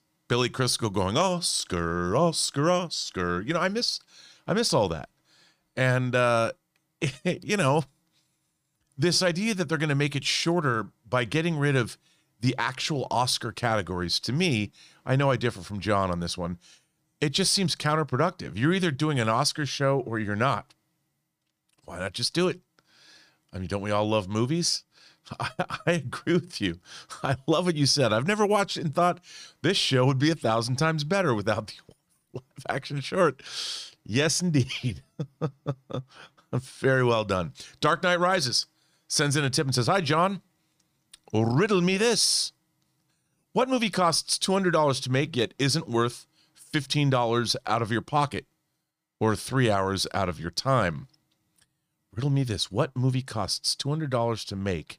Billy Crystal going, Oscar, Oscar, Oscar. You know, I miss, I miss all that. And uh, it, you know, this idea that they're gonna make it shorter by getting rid of the actual Oscar categories to me, I know I differ from John on this one. It just seems counterproductive. You're either doing an Oscar show or you're not. Why not just do it? I mean, don't we all love movies? I, I agree with you. I love what you said. I've never watched and thought this show would be a thousand times better without the live action short. Yes, indeed. Very well done. Dark Knight Rises sends in a tip and says, "Hi, John. Well, riddle me this: What movie costs two hundred dollars to make yet isn't worth fifteen dollars out of your pocket or three hours out of your time?" Riddle me this: What movie costs two hundred dollars to make,